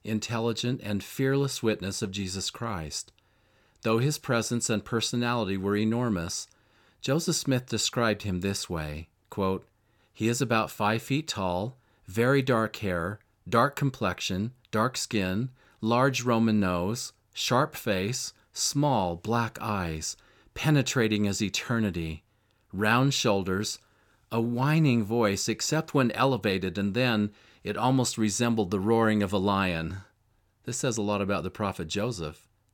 intelligent, and fearless witness of Jesus Christ. Though his presence and personality were enormous, Joseph Smith described him this way quote, he is about five feet tall, very dark hair, dark complexion, dark skin, large Roman nose, sharp face, small black eyes, penetrating as eternity, round shoulders, a whining voice, except when elevated, and then it almost resembled the roaring of a lion. This says a lot about the prophet Joseph,